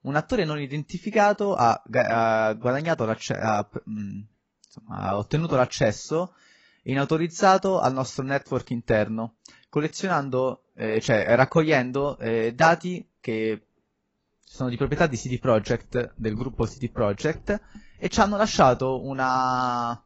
Un attore non identificato ha, ga- ha guadagnato l'accesso ha, ha ottenuto l'accesso inautorizzato al nostro network interno. Collezionando eh, cioè raccogliendo eh, dati che sono di proprietà di CD Project, del gruppo CD Project e ci hanno lasciato una